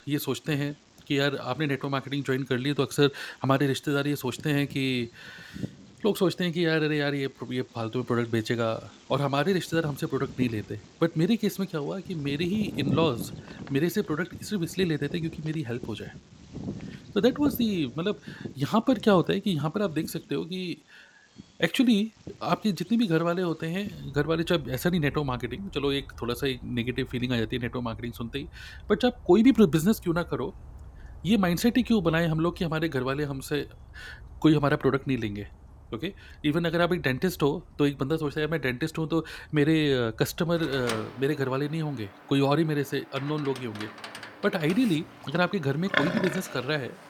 ये सोचते हैं कि यार आपने नेटवर्क मार्केटिंग ज्वाइन कर ली तो अक्सर हमारे रिश्तेदार ये सोचते हैं कि लोग सोचते हैं कि यार अरे यार ये ये फालतू में प्रोडक्ट बेचेगा और हमारे रिश्तेदार हमसे प्रोडक्ट नहीं लेते बट मेरे केस में क्या हुआ कि मेरे ही इन लॉज मेरे से प्रोडक्ट सिर्फ इसलिए लेते थे क्योंकि मेरी हेल्प हो जाए तो दैट वॉज दी मतलब यहाँ पर क्या होता है कि यहाँ पर आप देख सकते हो कि एक्चुअली आपके जितने भी घर वाले होते हैं घर वाले चाहे ऐसा नहीं नेटवर्क मार्केटिंग चलो एक थोड़ा सा नेगेटिव फीलिंग आ जाती है नेटवर्क मार्केटिंग सुनते ही बट चाहे आप कोई भी बिजनेस क्यों ना करो ये माइंडसेट ही क्यों बनाए हम लोग कि हमारे घर वाले हमसे कोई हमारा प्रोडक्ट नहीं लेंगे क्योंकि इवन अगर आप एक डेंटिस्ट हो तो एक बंदा सोचता है मैं डेंटिस्ट हूँ तो मेरे कस्टमर मेरे घर वाले नहीं होंगे कोई और ही मेरे से अननोन लोग ही होंगे बट आइडियली अगर आपके घर में कोई भी बिजनेस कर रहा है